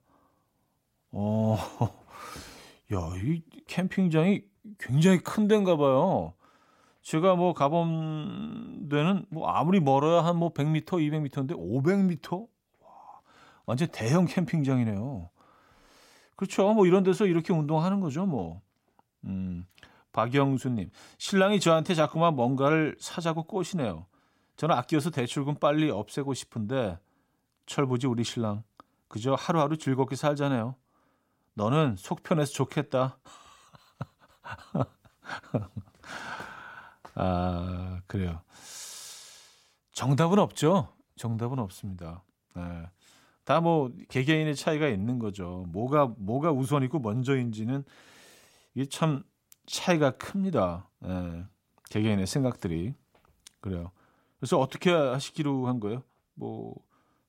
어, 야, 이 캠핑장이 굉장히 큰 데인가 봐요. 제가 뭐 가본 데는 뭐 아무리 멀어야 한뭐 100m, 200m인데 500m? 완전 대형 캠핑장이네요. 그렇죠. 뭐 이런 데서 이렇게 운동하는 거죠, 뭐. 음. 박영수님. 신랑이 저한테 자꾸만 뭔가를 사자고 꼬시네요. 저는 아껴서 대출금 빨리 없애고 싶은데, 철부지 우리 신랑. 그저 하루하루 즐겁게 살잖아요 너는 속편해서 좋겠다. 아, 그래요. 정답은 없죠. 정답은 없습니다. 네다 뭐, 개개인의 차이가 있는 거죠. 뭐가, 뭐가 우선이고 먼저인지는 이게 참 차이가 큽니다. 네, 개개인의 생각들이. 그래요. 그래서 어떻게 하시기로 한 거예요? 뭐,